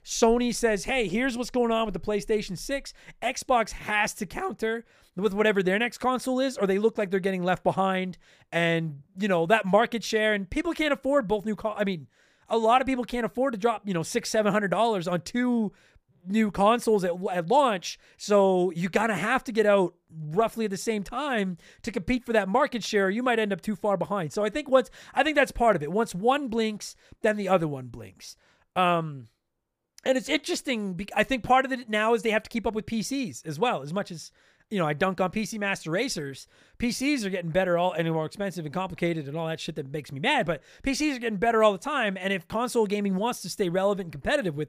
sony says hey here's what's going on with the playstation 6 xbox has to counter with whatever their next console is or they look like they're getting left behind and you know that market share and people can't afford both new co- i mean a lot of people can't afford to drop you know six seven hundred dollars on two new consoles at, at launch so you gotta have to get out roughly at the same time to compete for that market share or you might end up too far behind so i think once i think that's part of it once one blinks then the other one blinks um, and it's interesting. I think part of it now is they have to keep up with PCs as well. As much as you know, I dunk on PC Master Racers. PCs are getting better all, and more expensive and complicated, and all that shit that makes me mad. But PCs are getting better all the time. And if console gaming wants to stay relevant and competitive